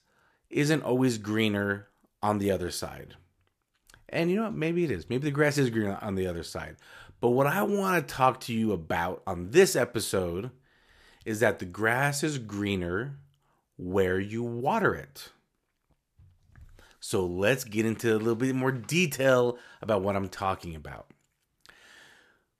isn't always greener on the other side, and you know what maybe it is Maybe the grass is greener on the other side, but what I want to talk to you about on this episode. Is that the grass is greener where you water it? So let's get into a little bit more detail about what I'm talking about.